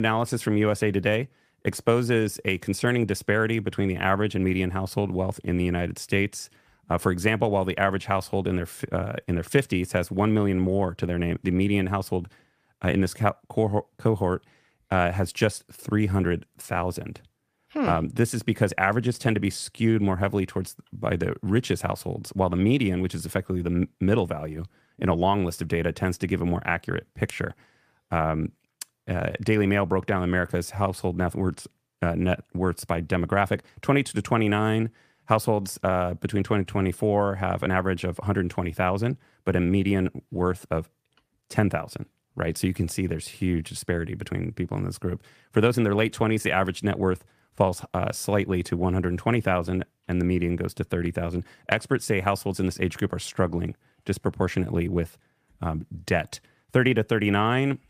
from usa today exposes a concerning disparity between the average and median household wealth in the united states uh, for example while the average household in their uh, in their 50s has 1 million more to their name the median household uh, in this co- co- cohort uh, has just 300000 hmm. um, this is because averages tend to be skewed more heavily towards th- by the richest households while the median which is effectively the m- middle value in a long list of data tends to give a more accurate picture um, uh, daily mail broke down america's household net worths uh, net- by demographic 22 to 29 Households uh, between 20 and 24 have an average of 120,000, but a median worth of 10,000, right? So you can see there's huge disparity between people in this group. For those in their late 20s, the average net worth falls uh, slightly to 120,000 and the median goes to 30,000. Experts say households in this age group are struggling disproportionately with um, debt. 30 to 39,